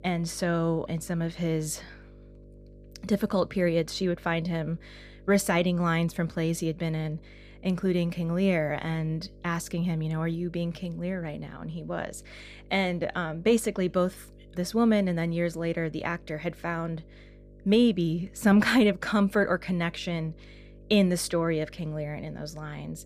and so in some of his difficult periods she would find him reciting lines from plays he had been in Including King Lear and asking him, you know, are you being King Lear right now? And he was. And um, basically, both this woman and then years later, the actor had found maybe some kind of comfort or connection in the story of King Lear and in those lines.